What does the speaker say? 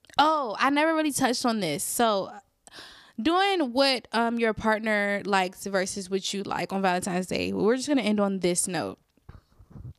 Oh, I never really touched on this. So, doing what um, your partner likes versus what you like on Valentine's Day, we're just going to end on this note.